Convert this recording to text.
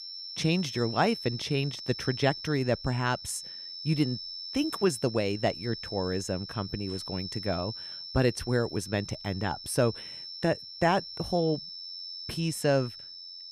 changed your life and changed the trajectory that perhaps you didn't think was the way that your tourism company was going to go but it's where it was meant to end up so that that whole piece of